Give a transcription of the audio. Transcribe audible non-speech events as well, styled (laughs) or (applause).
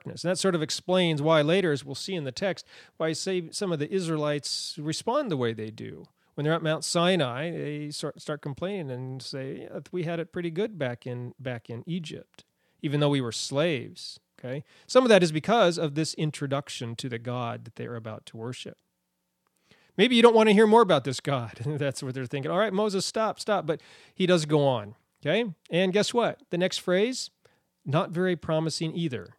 And that sort of explains why later, as we'll see in the text, why say, some of the Israelites respond the way they do. When they're at Mount Sinai, they start complaining and say, yeah, "We had it pretty good back in back in Egypt, even though we were slaves." Okay, some of that is because of this introduction to the God that they are about to worship. Maybe you don't want to hear more about this God. (laughs) That's what they're thinking. All right, Moses, stop, stop. But he does go on. Okay, and guess what? The next phrase, not very promising either.